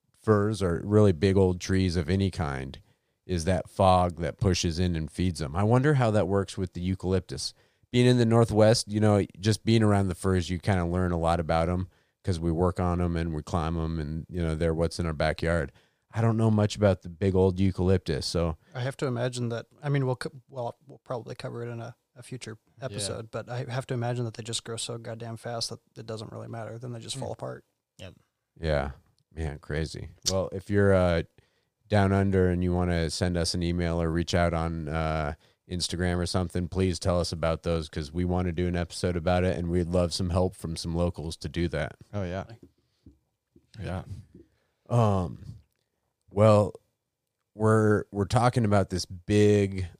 firs or really big old trees of any kind is that fog that pushes in and feeds them. I wonder how that works with the eucalyptus being in the northwest. You know, just being around the firs, you kind of learn a lot about them because we work on them and we climb them, and you know, they're what's in our backyard. I don't know much about the big old eucalyptus, so I have to imagine that. I mean, we'll co- well, we'll probably cover it in a, a future episode, yeah. but I have to imagine that they just grow so goddamn fast that it doesn't really matter. Then they just mm. fall apart. Yeah, yeah, man, crazy. Well, if you're uh, down under and you want to send us an email or reach out on uh, Instagram or something, please tell us about those because we want to do an episode about it, and we'd love some help from some locals to do that. Oh yeah, yeah, um. Well, we're we're talking about this big